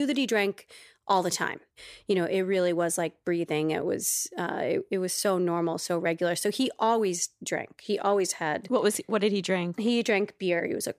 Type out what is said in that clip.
that he drank all the time. You know, it really was like breathing. It was, uh, it, it was so normal, so regular. So he always drank. He always had. What was he, what did he drink? He drank beer. He was a